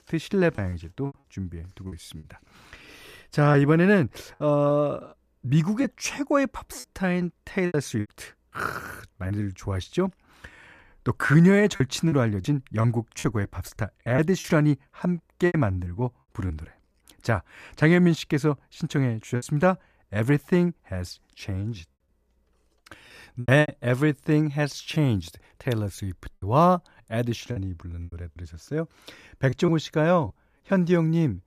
실내방향제도 준비해 두고 있습니다.자 이번에는 어~ 미국의 최고의 팝스타인 테일러 스위프트 많이들 좋아하시죠? 또, 그녀의 절친으로 알려진 영국 최고의 밥스타, 에드슈란이 함께 만들고 부른 노래. 자, 장현민 씨께서 신청해 주셨습니다. Everything has changed. 네, everything has changed. 테일러 스위프트와 에드슈란이 부른 노래 들으셨어요. 백종우 씨가요, 현디 형님,